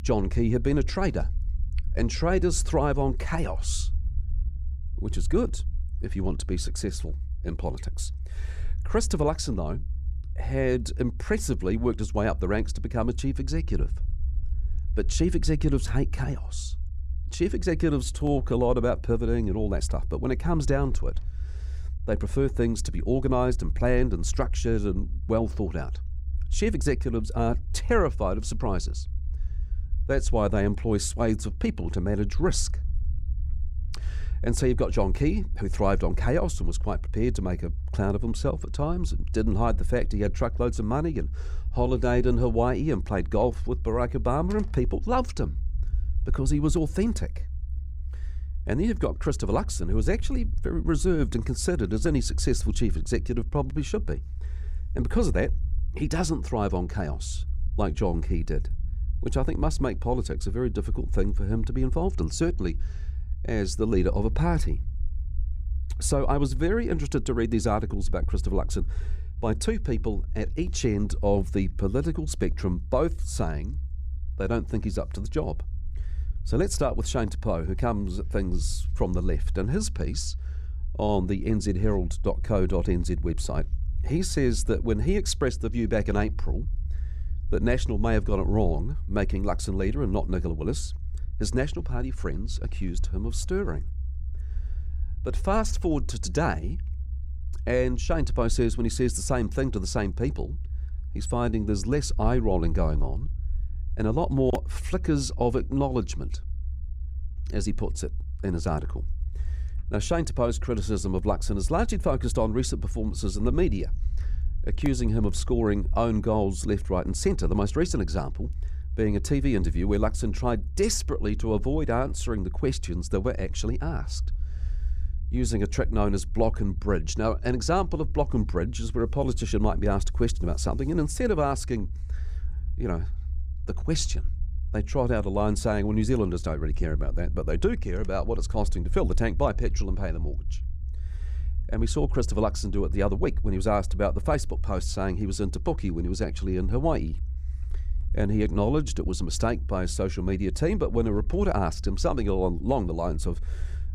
John Key had been a trader, and traders thrive on chaos, which is good if you want to be successful in politics. Christopher Luxon, though, had impressively worked his way up the ranks to become a chief executive. But chief executives hate chaos. Chief executives talk a lot about pivoting and all that stuff, but when it comes down to it, they prefer things to be organized and planned and structured and well thought out. chief executives are terrified of surprises. that's why they employ swathes of people to manage risk. and so you've got john key, who thrived on chaos and was quite prepared to make a clown of himself at times and didn't hide the fact he had truckloads of money and holidayed in hawaii and played golf with barack obama and people loved him because he was authentic. And then you've got Christopher Luxon, who is actually very reserved and considered, as any successful chief executive probably should be. And because of that, he doesn't thrive on chaos like John Key did, which I think must make politics a very difficult thing for him to be involved in, certainly as the leader of a party. So I was very interested to read these articles about Christopher Luxon by two people at each end of the political spectrum, both saying they don't think he's up to the job. So let's start with Shane Topot, who comes at things from the left. And his piece on the nzherald.co.nz website, he says that when he expressed the view back in April that National may have got it wrong, making Luxon leader and not Nicola Willis, his National Party friends accused him of stirring. But fast forward to today, and Shane Topot says when he says the same thing to the same people, he's finding there's less eye rolling going on and a lot more. Flickers of acknowledgement, as he puts it in his article. Now, Shane Topo's criticism of Luxon is largely focused on recent performances in the media, accusing him of scoring own goals left, right, and centre. The most recent example being a TV interview where Luxon tried desperately to avoid answering the questions that were actually asked, using a trick known as block and bridge. Now, an example of block and bridge is where a politician might be asked a question about something, and instead of asking, you know, the question, they trot out a line saying, "Well, New Zealanders don't really care about that, but they do care about what it's costing to fill the tank, buy petrol, and pay the mortgage." And we saw Christopher Luxon do it the other week when he was asked about the Facebook post saying he was in Toki when he was actually in Hawaii, and he acknowledged it was a mistake by his social media team. But when a reporter asked him something along the lines of